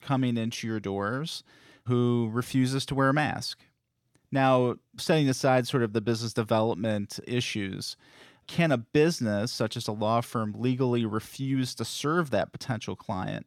coming into your doors who refuses to wear a mask now setting aside sort of the business development issues can a business such as a law firm legally refuse to serve that potential client